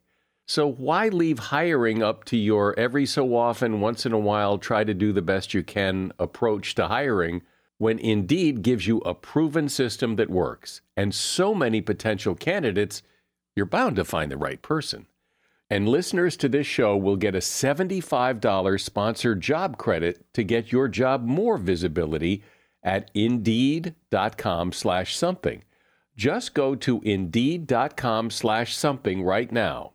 So, why leave hiring up to your every so often, once in a while, try to do the best you can approach to hiring when Indeed gives you a proven system that works and so many potential candidates, you're bound to find the right person? And listeners to this show will get a $75 sponsored job credit to get your job more visibility at Indeed.com/something. Just go to Indeed.com/something right now